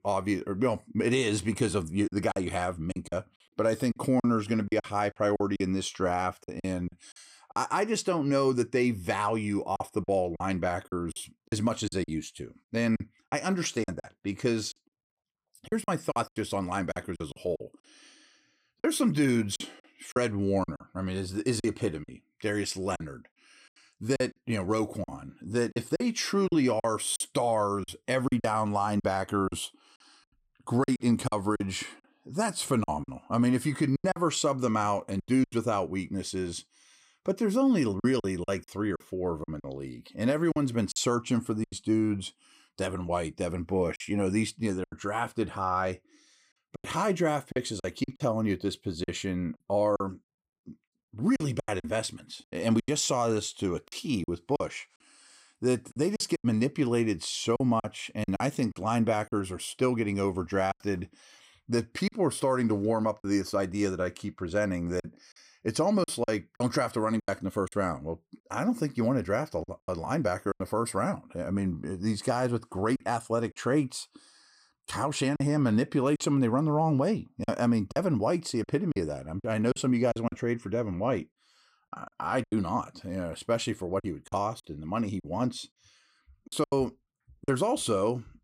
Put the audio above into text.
Obvious, or, you know, it is because of you, the guy you have, Minka. But I think corner is going to be a high priority in this draft. And I, I just don't know that they value off the ball linebackers as much as they used to. And I understand that because here's my thoughts just on linebackers as a whole there's some dudes, Fred Warner, I mean, is, is the epitome, Darius Leonard. That you know, Roquan, that if they truly are stars, every down linebackers, great in coverage, that's phenomenal. I mean, if you could never sub them out and dudes without weaknesses, but there's only really like three or four of them in the league, and everyone's been searching for these dudes, Devin White, Devin Bush, you know, these you know, they're drafted high, but high draft picks, as I keep telling you, at this position are. Really bad investments. And we just saw this to a T with Bush, that they just get manipulated so much. And I think linebackers are still getting overdrafted that people are starting to warm up to this idea that I keep presenting, that it's almost like don't draft a running back in the first round. Well, I don't think you want to draft a, a linebacker in the first round. I mean, these guys with great athletic traits. Kyle Shanahan manipulates them, and they run the wrong way. Yeah, I mean Devin White's the epitome of that. I know some of you guys want to trade for Devin White. I, I do not, you know, especially for what he would cost and the money he wants. So there's also